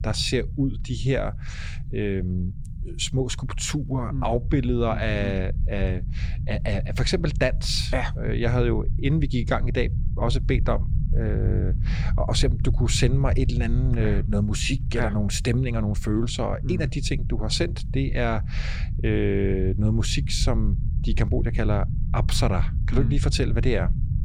der ser ud de her øh, små skulpturer, afbilleder af, af, af, af for eksempel dans. Jeg havde jo, inden vi gik i gang i dag, også bedt om, Øh, og, og se du kunne sende mig et eller andet øh, noget musik ja. eller nogle stemninger, nogle følelser mm. en af de ting du har sendt det er øh, noget musik som de i Kambodja kalder Apsara kan du mm. lige fortælle hvad det er?